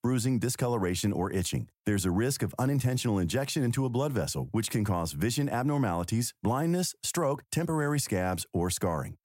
bruising, discoloration, or itching. There's a risk of unintentional injection into a blood vessel, which can cause vision abnormalities, blindness, stroke, temporary scabs, or scarring.